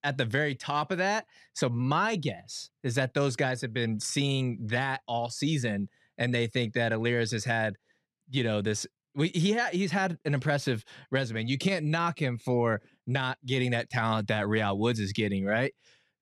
at the very top of that. So my guess is that those guys have been seeing that all season. And they think that Aliris has had, you know, this. He ha, he's had an impressive resume. And you can't knock him for not getting that talent that Real Woods is getting, right?